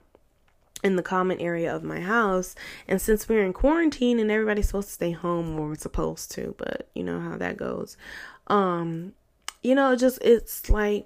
in the common area of my house and since we're in quarantine and everybody's supposed to stay home or we're supposed to but you know how that goes um you know it just it's